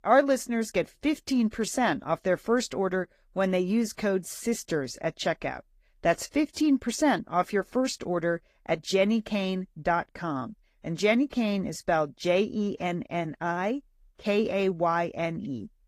our listeners get 15% off their first order when they use code SISTERS at checkout. That's 15% off your first order at jennykane.com. And Jenny Kane is spelled J E N N I K A Y N E.